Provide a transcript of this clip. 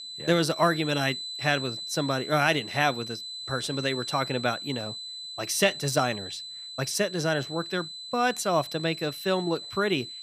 there was an argument I had with somebody, or I didn't have with this person, but they were talking about, you know, like set designers, like set designers work their butts off to make a film look pretty